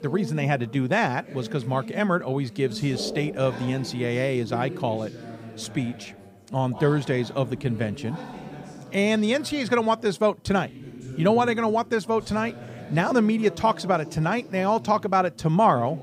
The reason they had to do that was because Mark Emmert always gives his state of the NCAA, as I call it, speech on Thursdays of the convention. And the NCAA is going to want this vote tonight. You know why they're going to want this vote tonight? Now, the media talks about it tonight, and they all talk about it tomorrow.